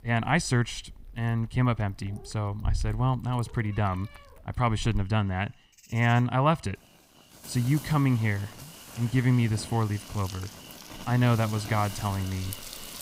And I searched and came up empty, so I said, Well, that was pretty dumb. I probably shouldn't have done that, and I left it. So you coming here and giving me this four leaf clover, I know that was God telling me